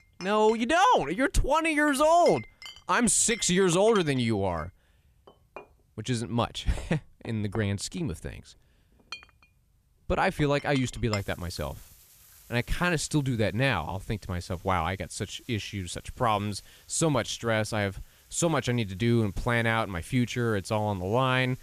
No, you don't. You're 20 years old. I'm six years older than you are, which isn't much in the grand scheme of things. But I feel like I used to be like that myself. And I kind of still do that now. I'll think to myself, "Wow, I got such issues, such problems, so much stress. I have so much I need to do and plan out in my future. It's all on the line.